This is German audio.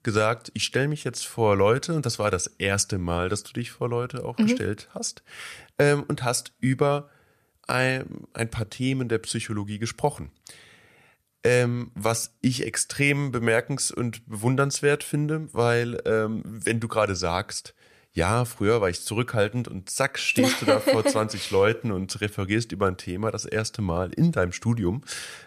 gesagt, ich stelle mich jetzt vor Leute. Und das war das erste Mal, dass du dich vor Leute auch mhm. gestellt hast ähm, und hast über ein paar Themen der Psychologie gesprochen, ähm, was ich extrem bemerkens und bewundernswert finde, weil ähm, wenn du gerade sagst, ja, früher war ich zurückhaltend und zack, stehst du da vor 20 Leuten und referierst über ein Thema das erste Mal in deinem Studium,